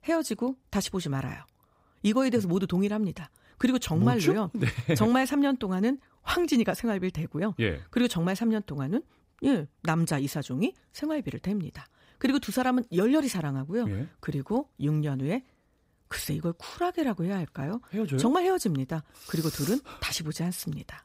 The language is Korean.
헤어지고 다시 보지 말아요. 이거에 대해서 모두 동일합니다. 그리고 정말로요. 네. 정말 3년 동안은 황진이가 생활비를 대고요. 예. 그리고 정말 3년 동안은 예, 남자 이사종이 생활비를 댑니다. 그리고 두 사람은 열렬히 사랑하고요. 예. 그리고 6년 후에 글쎄 이걸 쿨하게라고 해야 할까요? 헤어져요? 정말 헤어집니다. 그리고 둘은 다시 보지 않습니다.